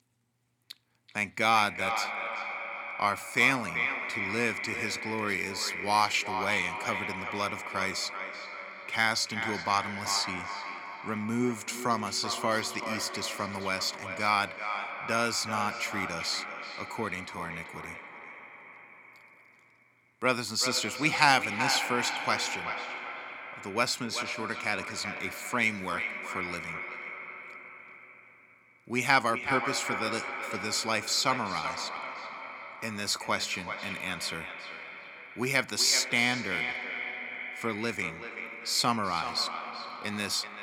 Thank God that our failing to live to His glory is washed away and covered in the blood of Christ, cast into a bottomless sea, removed from us as far as the east is from the west. And God, does not treat us according to our iniquity. Brothers and sisters, we have in this first question of the Westminster Shorter Catechism a framework for living. We have our purpose for, the, for this life summarized in this question and answer. We have the standard for living summarized in this